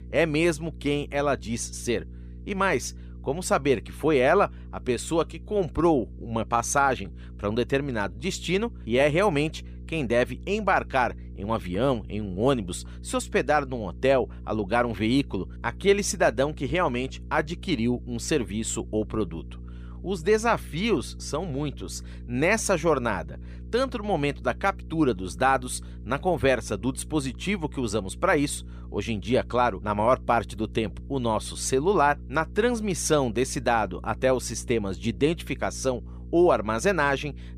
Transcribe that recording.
é mesmo quem ela diz ser? E mais, como saber que foi ela, a pessoa que comprou uma passagem para um determinado destino e é realmente quem deve embarcar em um avião, em um ônibus, se hospedar num hotel, alugar um veículo, aquele cidadão que realmente adquiriu um serviço ou produto? Os desafios são muitos nessa jornada, tanto no momento da captura dos dados, na conversa do dispositivo que usamos para isso hoje em dia, claro, na maior parte do tempo, o nosso celular na transmissão desse dado até os sistemas de identificação ou armazenagem,